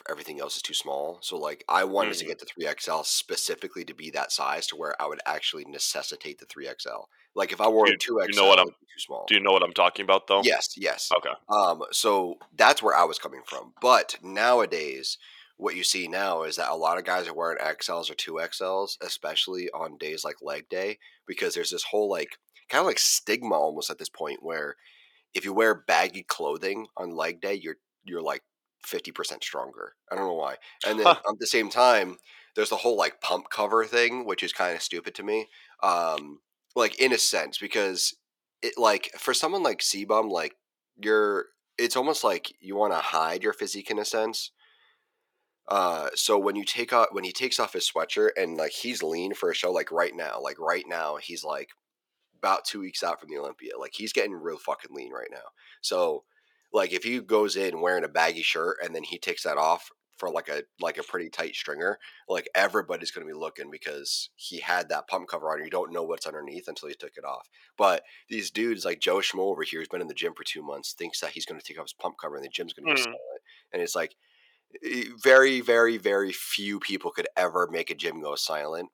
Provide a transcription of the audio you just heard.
everything else is too small. So like I wanted mm-hmm. to get the 3XL specifically to be that size to where I would actually necessitate the 3XL. Like if I wore do, a 2XL, you know what I'm, be too small. Do you know what I'm talking about though? Yes, yes. Okay. Um. So that's where I was coming from. But nowadays, what you see now is that a lot of guys are wearing XLs or 2XLs, especially on days like leg day, because there's this whole like kind of like stigma almost at this point where. If you wear baggy clothing on leg day, you're you're like fifty percent stronger. I don't know why. And then huh. at the same time, there's the whole like pump cover thing, which is kind of stupid to me. Um, like in a sense, because it like for someone like c like you're. It's almost like you want to hide your physique in a sense. Uh, so when you take off, when he takes off his sweatshirt, and like he's lean for a show. Like right now, like right now, he's like about two weeks out from the olympia like he's getting real fucking lean right now so like if he goes in wearing a baggy shirt and then he takes that off for like a like a pretty tight stringer like everybody's gonna be looking because he had that pump cover on you don't know what's underneath until he took it off but these dudes like joe schmoe over here he's been in the gym for two months thinks that he's gonna take off his pump cover and the gym's gonna mm. be silent and it's like very, very, very few people could ever make a gym go silent